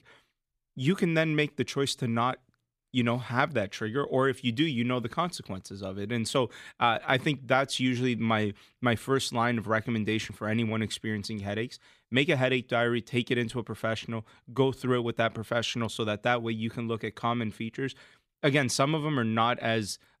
you can then make the choice to not you know, have that trigger, or if you do, you know the consequences of it. And so, uh, I think that's usually my my first line of recommendation for anyone experiencing headaches: make a headache diary, take it into a professional, go through it with that professional, so that that way you can look at common features. Again, some of them are not as